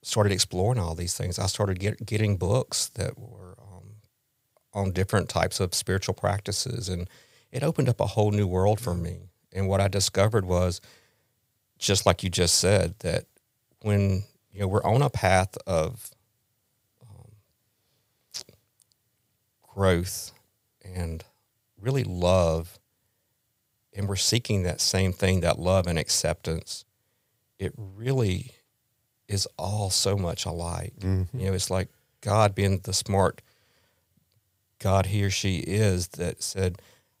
started exploring all these things. I started get- getting books that were um, on different types of spiritual practices, and it opened up a whole new world for yeah. me. And what I discovered was, just like you just said, that when you know we're on a path of um, growth and really love, and we're seeking that same thing, that love and acceptance, it really is all so much alike. Mm-hmm. You know it's like God being the smart God he or she is that said,